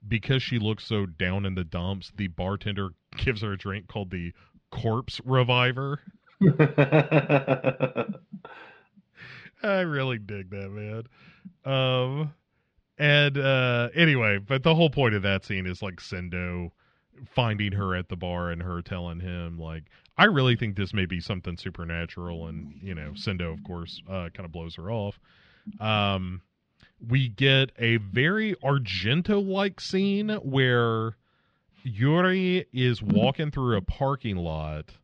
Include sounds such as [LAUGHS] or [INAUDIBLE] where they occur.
because she looks so down in the dumps the bartender gives her a drink called the corpse reviver [LAUGHS] I really dig that man um and uh anyway but the whole point of that scene is like Sendo finding her at the bar and her telling him like I really think this may be something supernatural and you know Sendo of course uh kind of blows her off um we get a very argento like scene where Yuri is walking through a parking lot,